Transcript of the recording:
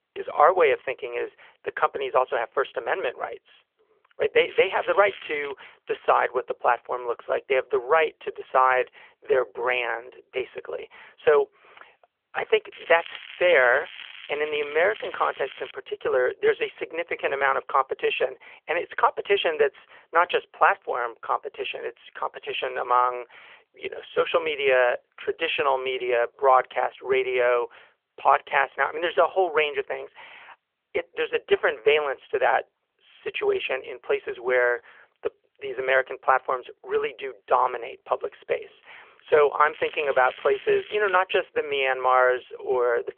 is our way of thinking is the companies also have First Amendment rights, right? They they have the right to decide what the platform looks like. They have the right to decide their brand, basically. So I think that's fair. And in the American context in particular, there's a significant amount of competition. And it's competition that's not just platform competition, it's competition among you know, social media, traditional media, broadcast, radio, podcasts. Now, I mean, there's a whole range of things. It, there's a different valence to that situation in places where these american platforms really do dominate public space so i'm thinking about places you know not just the myanmars or the